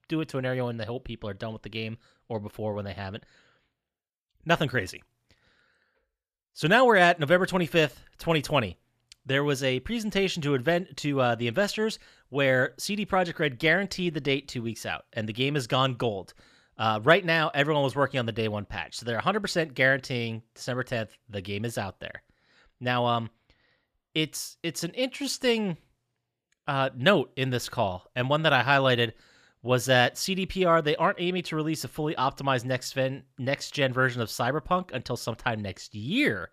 do it to an area when they hope people are done with the game or before when they haven't nothing crazy so now we're at november 25th 2020 there was a presentation to event to uh, the investors where cd project red guaranteed the date two weeks out and the game has gone gold uh, right now, everyone was working on the day one patch, so they're 100% guaranteeing December 10th the game is out there. Now, um, it's it's an interesting uh, note in this call, and one that I highlighted was that CDPR they aren't aiming to release a fully optimized next gen next gen version of Cyberpunk until sometime next year,